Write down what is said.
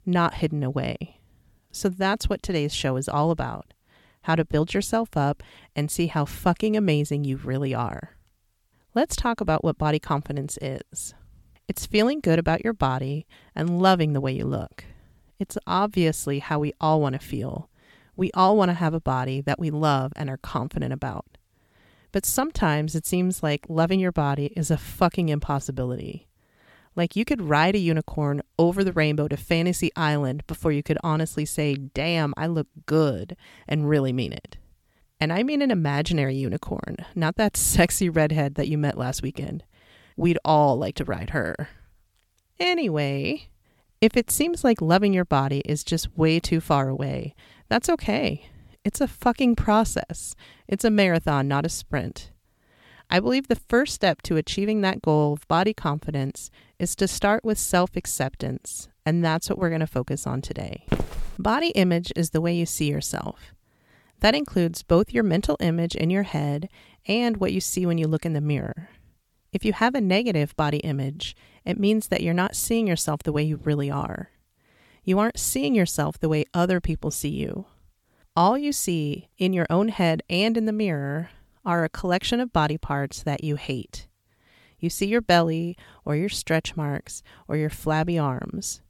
Not hidden away. So that's what today's show is all about how to build yourself up and see how fucking amazing you really are. Let's talk about what body confidence is. It's feeling good about your body and loving the way you look. It's obviously how we all want to feel. We all want to have a body that we love and are confident about. But sometimes it seems like loving your body is a fucking impossibility. Like, you could ride a unicorn over the rainbow to Fantasy Island before you could honestly say, damn, I look good, and really mean it. And I mean an imaginary unicorn, not that sexy redhead that you met last weekend. We'd all like to ride her. Anyway, if it seems like loving your body is just way too far away, that's okay. It's a fucking process, it's a marathon, not a sprint. I believe the first step to achieving that goal of body confidence is to start with self acceptance, and that's what we're going to focus on today. Body image is the way you see yourself. That includes both your mental image in your head and what you see when you look in the mirror. If you have a negative body image, it means that you're not seeing yourself the way you really are. You aren't seeing yourself the way other people see you. All you see in your own head and in the mirror. Are a collection of body parts that you hate. You see your belly, or your stretch marks, or your flabby arms.